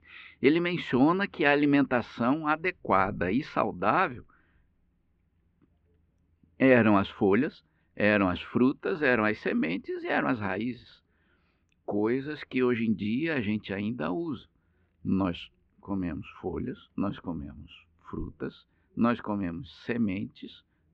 ele menciona que a alimentação adequada e saudável eram as folhas, eram as frutas, eram as sementes e eram as raízes. Coisas que hoje em dia a gente ainda usa. Nós comemos folhas, nós comemos frutas, nós comemos sementes,